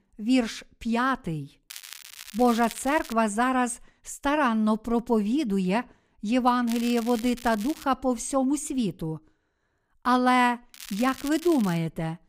вірш 5. Божа церква зараз старанно проповідує Євангеліє води та Духа по всьому світу. Але як ви думаєте,